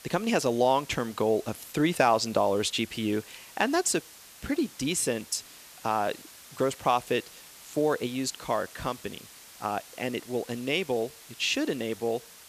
the company has a long-term goal of $3,000 gpu, and that's a pretty decent Gross profit for a used car company. Uh, And it will enable, it should enable